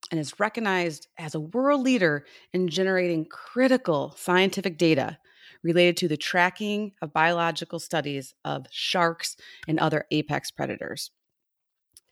And is recognized as a world leader in generating critical scientific data related to the tracking of biological studies of sharks and other apex predators.